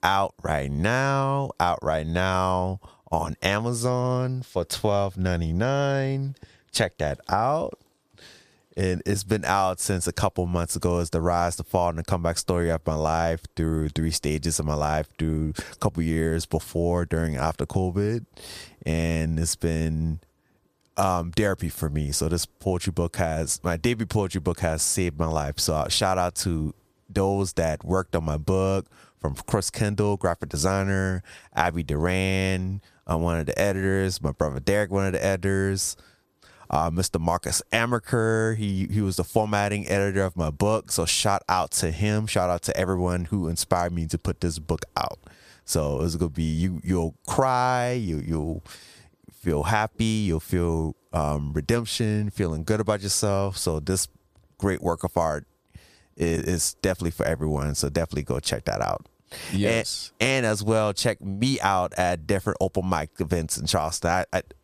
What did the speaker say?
out right now. Out right now on Amazon for $12.99. Check that out. And it, it's been out since a couple months ago. It's the rise, the fall, and the comeback story of my life through three stages of my life, through a couple years before, during, after COVID. And it's been um, Therapy for me. So this poetry book has my debut poetry book has saved my life. So shout out to those that worked on my book from Chris Kendall, graphic designer, Abby Duran, one of the editors, my brother Derek, one of the editors, uh, Mister Marcus Amaker. He he was the formatting editor of my book. So shout out to him. Shout out to everyone who inspired me to put this book out. So it's gonna be you. You'll cry. You you feel happy you'll feel um, redemption feeling good about yourself so this great work of art is, is definitely for everyone so definitely go check that out yes and, and as well check me out at different open mic events in Charleston I, I,